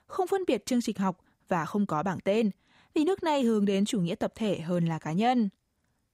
không phân biệt chương trình học và không có bảng tên, vì nước này hướng đến chủ nghĩa tập thể hơn là cá nhân.